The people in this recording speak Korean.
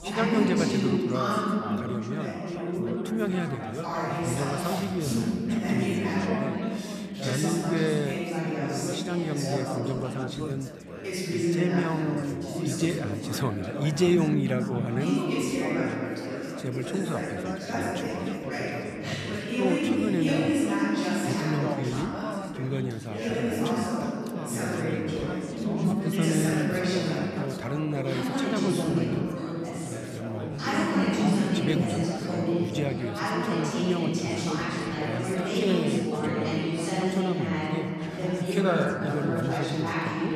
시장경제가 제대로 돌아가려면 투명해야 되고요. 공정과 상식 위에서 작동이 되어야 되는데 대한민국의 그 시장경제의 공정과 상식은 이재명, 이재, 아, 죄송합니다. 이재용이라고 하는 음. 어, 재벌 총수 앞에서 멈추고, 어, 또 최근에는 대통령 부인인 김건희 여사 앞에서 멈추고 있다. 어. 이런 생각입니다. 앞에서는 세계적으로, 뭐, 다른 나라에서 찾아볼 수 없는 이런 뭐, 그, 지배 구조를 유지하기 위해서 삼성 생명을 통한 다양한 특혜 구조가 상존하고 있는데 음. 국회가 이거를 넘어서지도 못하고